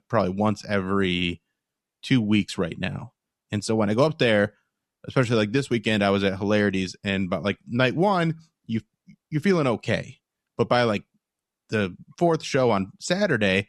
probably once every two weeks right now and so when i go up there especially like this weekend i was at hilarities and by, like night one you you're feeling okay but by like the fourth show on saturday